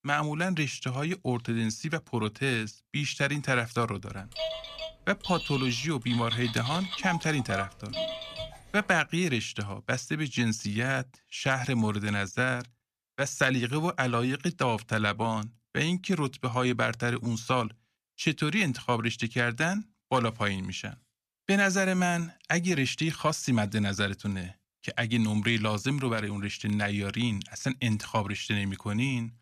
معمولا رشته های ارتدنسی و پروتز بیشترین طرفدار رو دارن. و پاتولوژی و بیمارهای دهان کمترین طرف دار. و بقیه رشته ها بسته به جنسیت، شهر مورد نظر و سلیقه و علایق داوطلبان و اینکه رتبه های برتر اون سال چطوری انتخاب رشته کردن بالا پایین میشن. به نظر من اگه رشته خاصی مد نظرتونه که اگه نمره لازم رو برای اون رشته نیارین اصلا انتخاب رشته نمیکنین،